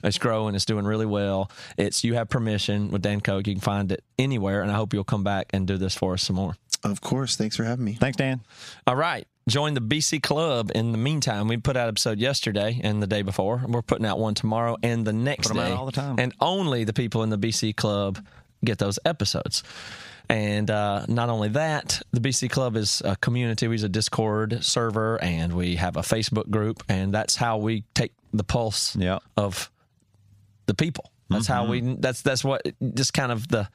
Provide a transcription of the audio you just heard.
It's growing, it's doing really well. It's you have permission with Dan Cook. You can find it anywhere, and I hope you'll come back and do this for us some more. Of course, thanks for having me. Thanks, Dan. All right, join the BC Club. In the meantime, we put out an episode yesterday and the day before. We're putting out one tomorrow and the next put them day out all the time. And only the people in the BC Club get those episodes. And uh, not only that, the BC Club is a community. We use a Discord server and we have a Facebook group, and that's how we take the pulse yeah. of the people. That's mm-hmm. how we. That's that's what. Just kind of the,